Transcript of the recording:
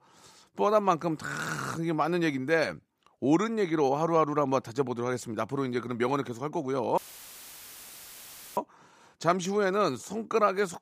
뻔한 만큼 다 이게 많은 얘기인데, 옳은 얘기로 하루하루를 한번 다져보도록 하겠습니다. 앞으로 이제 그런 명언을 계속 할 거고요. 잠시 후에는, 손가락의